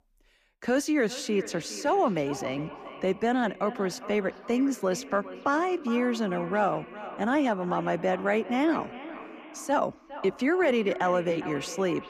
Cozy Earth sheets are so amazing; they've been on Oprah's favorite things list for five years in a row, and I have them on my bed right now. So, if you're ready to elevate your sleep.